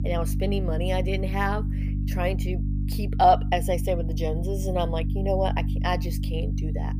and i was spending money i didn't have trying to keep up as i say, with the joneses and i'm like you know what i can i just can't do that